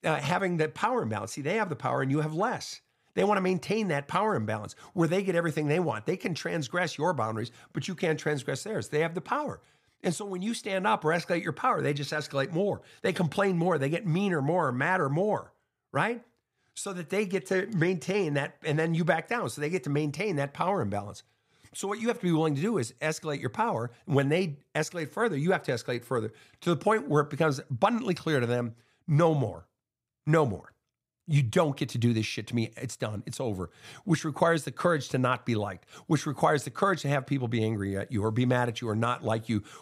uh, having that power imbalance. See, they have the power and you have less. They want to maintain that power imbalance where they get everything they want. They can transgress your boundaries, but you can't transgress theirs. They have the power. And so, when you stand up or escalate your power, they just escalate more. They complain more. They get meaner, more, madder, more, right? So that they get to maintain that. And then you back down. So they get to maintain that power imbalance. So, what you have to be willing to do is escalate your power. When they escalate further, you have to escalate further to the point where it becomes abundantly clear to them no more, no more. You don't get to do this shit to me. It's done. It's over, which requires the courage to not be liked, which requires the courage to have people be angry at you or be mad at you or not like you